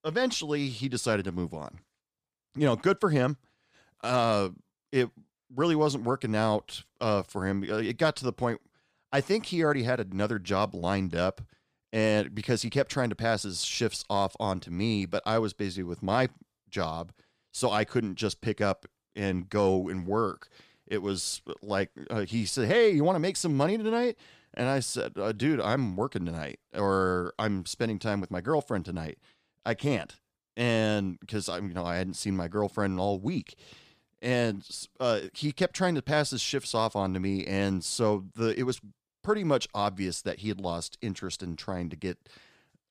eventually he decided to move on you know good for him uh, it really wasn't working out uh, for him it got to the point i think he already had another job lined up and because he kept trying to pass his shifts off onto me but i was busy with my job so I couldn't just pick up and go and work. It was like uh, he said, "Hey, you want to make some money tonight?" And I said, uh, "Dude, I'm working tonight, or I'm spending time with my girlfriend tonight. I can't." And because I'm, you know, I hadn't seen my girlfriend in all week, and uh, he kept trying to pass his shifts off onto me. And so the it was pretty much obvious that he had lost interest in trying to get,